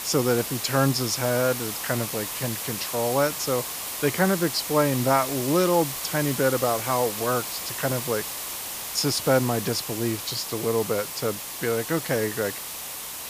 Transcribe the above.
so that if he turns his head it kind of like can control it so they kind of explained that little tiny bit about how it worked to kind of like suspend my disbelief just a little bit to be like okay like